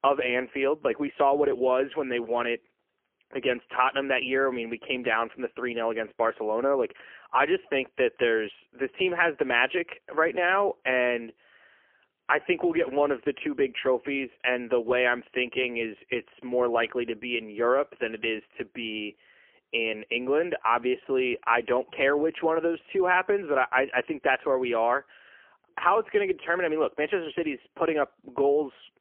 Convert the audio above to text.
of Anfield like we saw what it was when they won it Against Tottenham that year. I mean, we came down from the 3 0 against Barcelona. Like, I just think that there's this team has the magic right now. And I think we'll get one of the two big trophies. And the way I'm thinking is it's more likely to be in Europe than it is to be in England. Obviously, I don't care which one of those two happens, but I, I think that's where we are how it's going to determine i mean look manchester city's putting up goals